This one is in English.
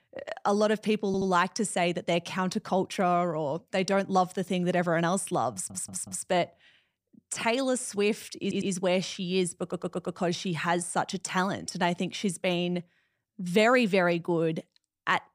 A lot of people like to say that they're counterculture or they don't love the thing that everyone else loves. But Taylor Swift is where she is because she has such a talent. And I think she's been very, very good at